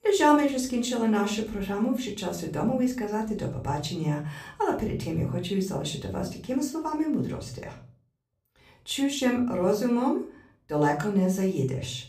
The jameljuskinchela наши прошамов ще часу дома уісказати до побачення, але перед тим я хочу візали ще твості кім словами мудрості. Чужим розумом далеко не